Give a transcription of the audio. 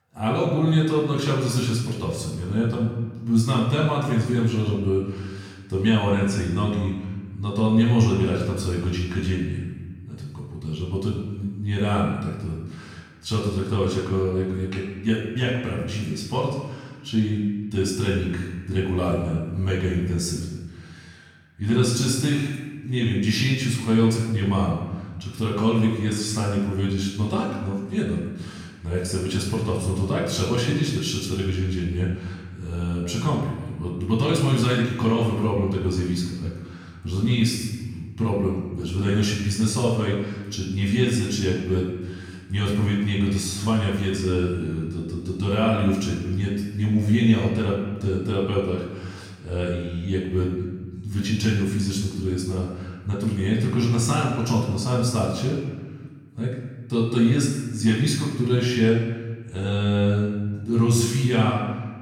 Ale ogólnie to no, chciałbym zostać się sportowcem, nie? sportowcem. No, ja tam znam temat, więc wiem, że żeby to miało ręce i nogi. No to on nie może grać tam sobie godzinkę dziennie na tym komputerze, bo to ni- nierealne. Tak? To trzeba to traktować jako, jako jak, jak, jak, jak prawdziwy sport, czyli to jest trening regularny, mega intensywny. I teraz czystych. Nie wiem, dziesięciu słuchających mnie mam, czy którakolwiek jest w stanie powiedzieć, no tak, no nie, no, no jak chcę być sportowcem, no to tak, trzeba siedzieć te 3-4 godziny dziennie przy kąpie, nie? Bo, bo to jest moim zdaniem taki korowy problem tego zjawiska, tak? Że to nie jest problem wiesz, wydajności biznesowej, czy niewiedzy, czy jakby nieodpowiedniego dostosowania wiedzy do, do, do, do realiów, czy jakby nie, nie mówienia o terap- te, terapeutach e, i jakby. W wycieńczeniu fizycznym, które jest na, na turniejach, tylko że na samym początku, na samym starcie. Tak, to, to jest zjawisko, które się e, rozwija